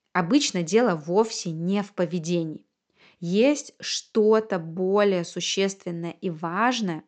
обычно дело вовсе не в поведении. Есть что-то более существенное и важное,